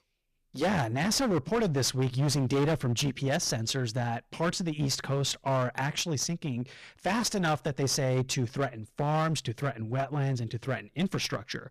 Yeah, NASA reported this week using data from GPS sensors that parts of the East Coast are actually sinking fast enough that they say to threaten farms, to threaten wetlands, and to threaten infrastructure.